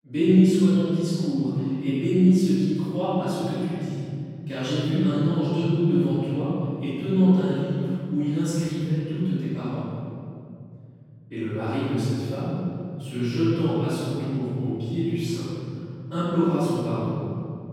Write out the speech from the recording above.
Béni soit ton discours, et bénis ceux qui croient à ce que tu dis car j'ai vu un ange debout devant toi, et tenant un livre où il inscrivait toutes tes paroles. Et le mari de cette femme, se jetant à son tour aux pieds du saint, implora son pardon,